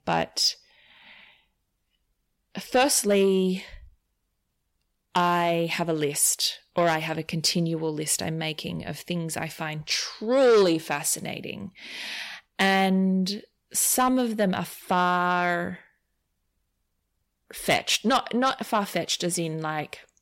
but firstly, I have a list, or I have a continual list I'm making of things I find truly fascinating, and some of them are far fetched. Not not far fetched as in like